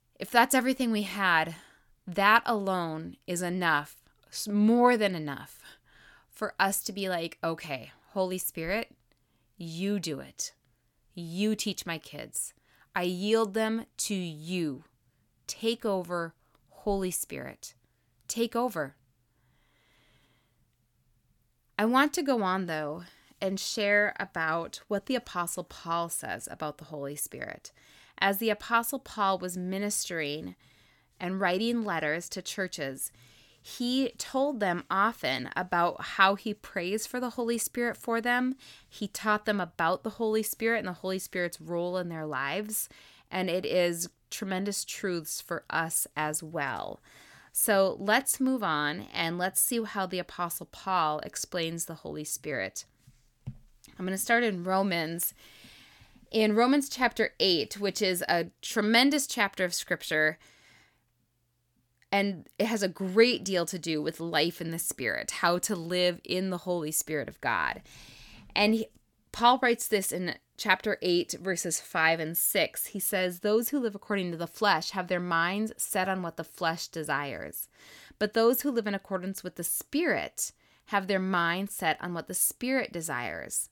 If that's everything we had, that alone is enough. More than enough for us to be like, okay, Holy Spirit, you do it. You teach my kids. I yield them to you. Take over, Holy Spirit. Take over. I want to go on, though, and share about what the Apostle Paul says about the Holy Spirit. As the Apostle Paul was ministering and writing letters to churches, He told them often about how he prays for the Holy Spirit for them. He taught them about the Holy Spirit and the Holy Spirit's role in their lives. And it is tremendous truths for us as well. So let's move on and let's see how the Apostle Paul explains the Holy Spirit. I'm going to start in Romans. In Romans chapter 8, which is a tremendous chapter of scripture, and it has a great deal to do with life in the Spirit, how to live in the Holy Spirit of God. And he, Paul writes this in chapter 8, verses 5 and 6. He says, Those who live according to the flesh have their minds set on what the flesh desires, but those who live in accordance with the Spirit have their minds set on what the Spirit desires.